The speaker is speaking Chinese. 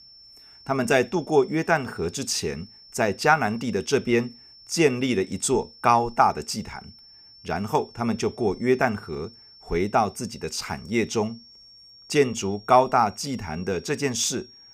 。他们在渡过约旦河之前，在迦南地的这边建立了一座高大的祭坛，然后他们就过约旦河回到自己的产业中。建筑高大祭坛的这件事。